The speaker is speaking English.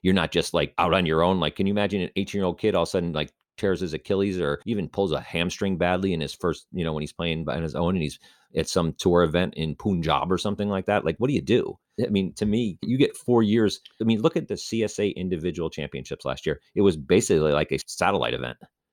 you're not just like out on your own. Like, can you imagine an 18 year old kid all of a sudden like tears his Achilles or even pulls a hamstring badly in his first, you know, when he's playing on his own and he's at some tour event in Punjab or something like that? Like, what do you do? I mean, to me, you get four years. I mean, look at the CSA individual championships last year. It was basically like a satellite event